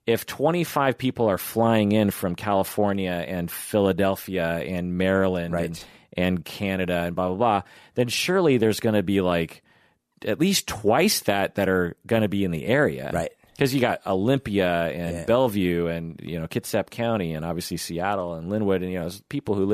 if twenty five people are flying in from California and Philadelphia and Maryland right. and, and Canada and blah blah blah, then surely there's going to be like at least twice that that are going to be in the area right because you got olympia and yeah. bellevue and you know kitsap county and obviously seattle and linwood and you know people who